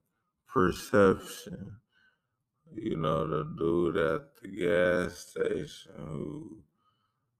Perception. You know, the dude at the gas station who